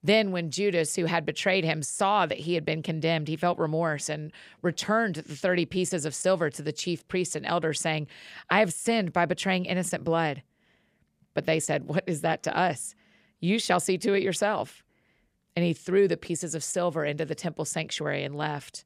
Then, when Judas, who had betrayed him, saw that he had been condemned, he felt remorse and returned the thirty pieces of silver to the chief priests and elders, saying, I have sinned by betraying innocent blood. But they said, What is that to us? You shall see to it yourself. And he threw the pieces of silver into the temple sanctuary and left.